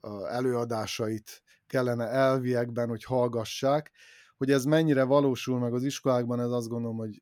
előadásait kellene elviekben, hogy hallgassák, hogy ez mennyire valósul meg az iskolákban, ez azt gondolom, hogy